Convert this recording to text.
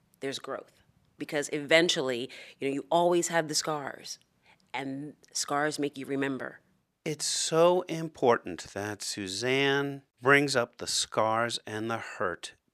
there's growth. Because eventually, you know, you always have the scars, and scars make you remember. It's so important that Suzanne brings up the scars and the hurt.